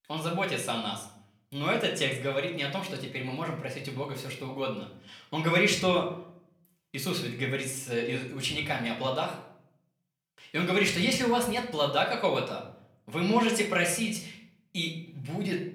Он заботится о нас. Но этот текст говорит не о том, что теперь мы можем просить у Бога все, что угодно. Он говорит, что Иисус ведь говорит с учениками о плодах. И он говорит, что если у вас нет плода какого-то, вы можете просить и будет